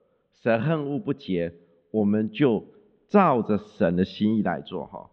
神恨恶不洁，我们就照着神的心意来做。哈